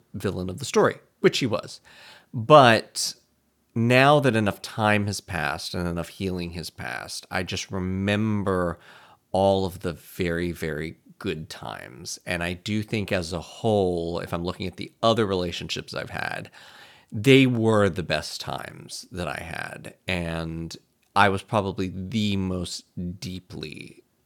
villain of the story which he was but now that enough time has passed and enough healing has passed i just remember all of the very very good times and i do think as a whole if i'm looking at the other relationships i've had they were the best times that i had and i was probably the most deeply